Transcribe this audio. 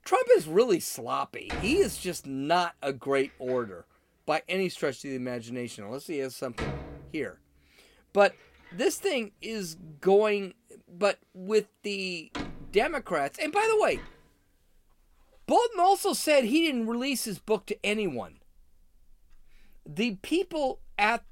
Trump is really sloppy. He is just not a great order by any stretch of the imagination. Unless he has something here. But this thing is going but with the Democrats and by the way Bolton also said he didn't release his book to anyone the people at